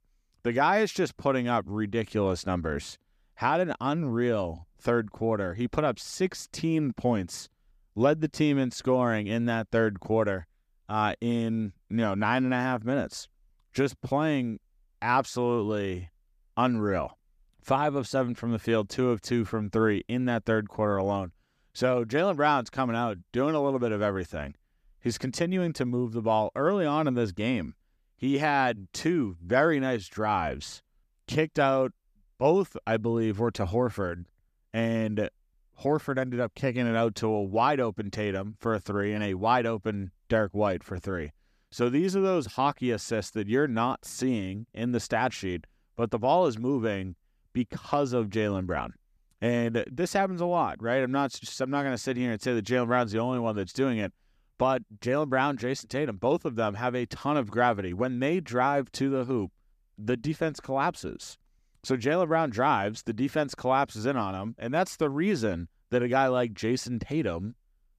the guy is just putting up ridiculous numbers had an unreal third quarter he put up 16 points led the team in scoring in that third quarter uh, in you know nine and a half minutes just playing absolutely unreal five of seven from the field two of two from three in that third quarter alone so jalen brown's coming out doing a little bit of everything He's continuing to move the ball early on in this game. He had two very nice drives, kicked out both, I believe, were to Horford, and Horford ended up kicking it out to a wide open Tatum for a three and a wide open Derek White for three. So these are those hockey assists that you're not seeing in the stat sheet, but the ball is moving because of Jalen Brown, and this happens a lot, right? I'm not, just, I'm not going to sit here and say that Jalen Brown's the only one that's doing it but jalen brown jason tatum both of them have a ton of gravity when they drive to the hoop the defense collapses so jalen brown drives the defense collapses in on him and that's the reason that a guy like jason tatum